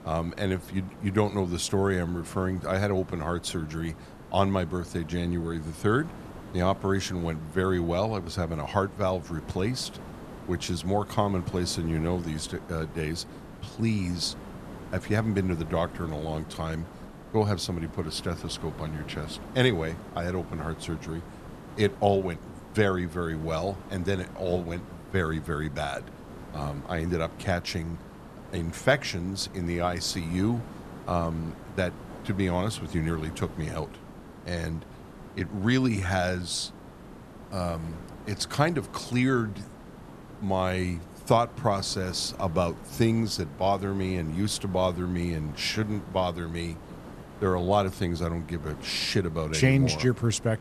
Um, and if you, you don't know the story I'm referring to, I had open heart surgery on my birthday, January the 3rd. The operation went very well. I was having a heart valve replaced, which is more commonplace than you know these uh, days. Please, if you haven't been to the doctor in a long time, go have somebody put a stethoscope on your chest. Anyway, I had open heart surgery. It all went very, very well. And then it all went very, very bad. Um, I ended up catching infections in the ICU um, that, to be honest with you, nearly took me out. And it really has, um, it's kind of cleared my thought process about things that bother me and used to bother me and shouldn't bother me. There are a lot of things I don't give a shit about Changed anymore. Changed your